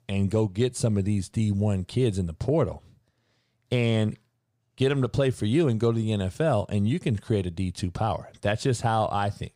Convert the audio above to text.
and go get some of these D1 kids in the portal and get them to play for you and go to the NFL and you can create a D2 power. That's just how I